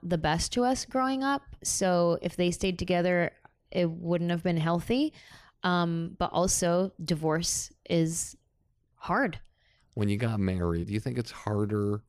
the best to us growing up, so if they stayed together, it wouldn't have been healthy. Um, but also, divorce is hard when you got married. Do you think it's harder?